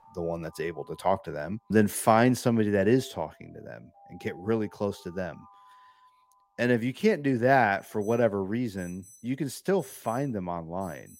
the one that's able to talk to them then find somebody that is talking to them and get really close to them and if you can't do that for whatever reason you can still find them online